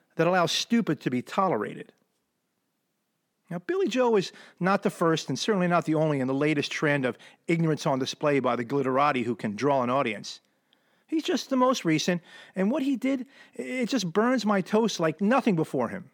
that allows stupid to be tolerated now, Billy Joe is not the first and certainly not the only in the latest trend of ignorance on display by the glitterati who can draw an audience. He's just the most recent, and what he did, it just burns my toast like nothing before him.